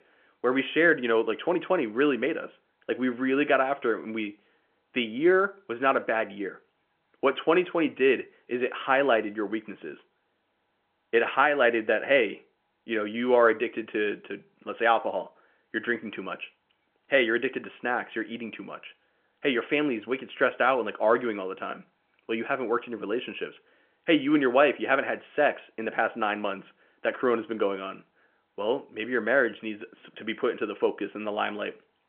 where we shared you know like 2020 really made us like we really got after it and we the year was not a bad year what 2020 did is it highlighted your weaknesses it highlighted that hey you know you are addicted to to let's say alcohol you're drinking too much Hey, you're addicted to snacks. You're eating too much. Hey, your family is wicked stressed out and like arguing all the time. Well, you haven't worked in your relationships. Hey, you and your wife, you haven't had sex in the past 9 months that corona has been going on. Well, maybe your marriage needs to be put into the focus and the limelight.